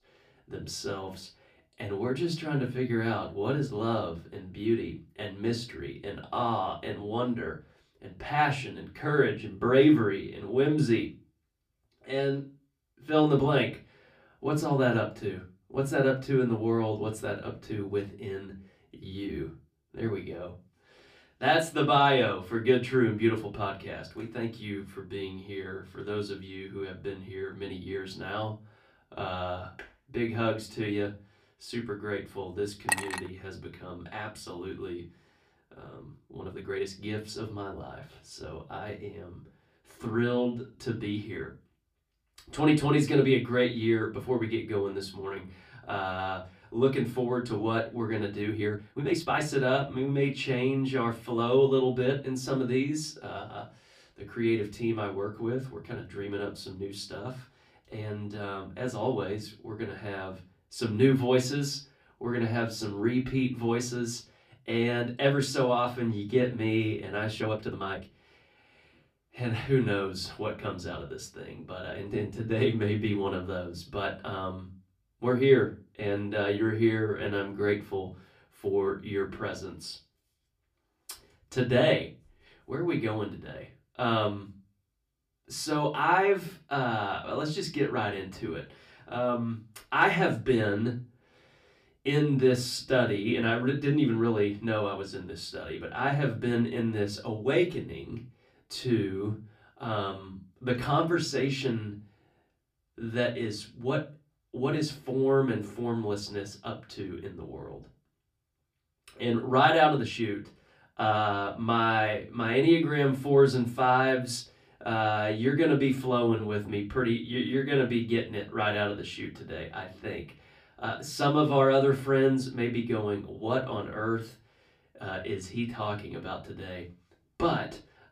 themselves, and we're just trying to figure out what is love and beauty and mystery and awe and wonder and passion and courage and bravery and whimsy and fill in the blank what's all that up to what's that up to in the world what's that up to within you there we go. that's the bio for good true and beautiful podcast we thank you for being here for those of you who have been here many years now uh big hugs to you super grateful this community has become absolutely um. One of the greatest gifts of my life. So I am thrilled to be here. 2020 is going to be a great year before we get going this morning. Uh, looking forward to what we're going to do here. We may spice it up. We may change our flow a little bit in some of these. Uh, the creative team I work with, we're kind of dreaming up some new stuff. And um, as always, we're going to have some new voices, we're going to have some repeat voices and ever so often you get me and i show up to the mic and who knows what comes out of this thing but uh, and, and today may be one of those but um we're here and uh, you're here and i'm grateful for your presence today where are we going today um so i've uh let's just get right into it um i have been in this study, and I re- didn't even really know I was in this study, but I have been in this awakening to um, the conversation that is what what is form and formlessness up to in the world. And right out of the shoot, uh, my my enneagram fours and fives, uh, you're gonna be flowing with me. Pretty, you're gonna be getting it right out of the chute today. I think. Uh, some of our other friends may be going what on earth uh, is he talking about today but